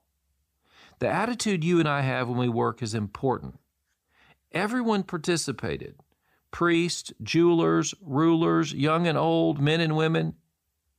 The attitude you and I have when we work is important. Everyone participated priests, jewelers, rulers, young and old, men and women.